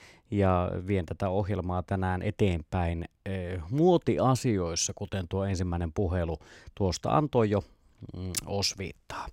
ja vien tätä ohjelmaa tänään eteenpäin. Äh, asioissa, kuten tuo ensimmäinen puhelu tuosta antoi jo mm, osviittaa.